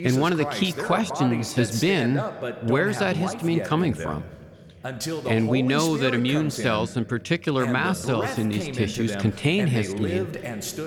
and one of the key questions has been, Where's that histamine coming from? And we know that immune cells, in particular mast cells in these tissues, contain histamine.